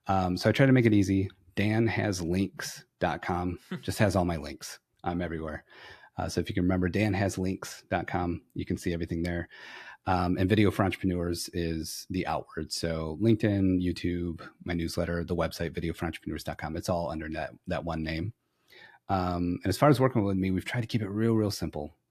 Um, so I try to make it easy. Dan has links.com just has all my links. I'm um, everywhere. Uh, so if you can remember, dan has links.com, you can see everything there. Um, and Video for Entrepreneurs is the outward. So LinkedIn, YouTube, my newsletter, the website, Video for Entrepreneurs.com, it's all under that, that one name. Um, and as far as working with me, we've tried to keep it real, real simple.